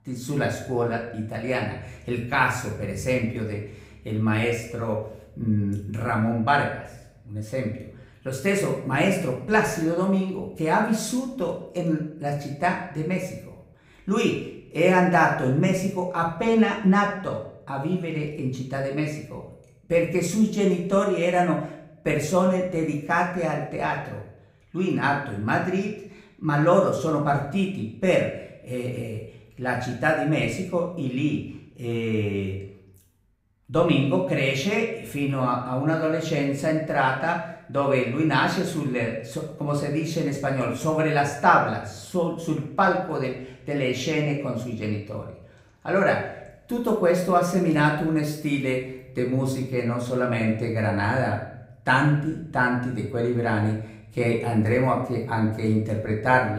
en la escuela italiana. El caso, por ejemplo, del maestro m, Ramón Vargas, un ejemplo. Lo stesso maestro Plácido Domingo, que ha vivido en la ciudad de México. Lui. È andato in Messico appena nato a vivere in Città di Messico perché suoi genitori erano persone dedicate al teatro. Lui è nato in Madrid, ma loro sono partiti per eh, la Città di Messico e lì. Eh, Domingo cresce fino a, a un'adolescenza, entrata dove lui nasce, sul, so, come si dice in spagnolo, sobre le tablas, sol, sul palco del, delle scene con i suoi genitori. Allora, tutto questo ha seminato un stile di musica non solamente Granada tanti, tanti di quei brani che andremo anche a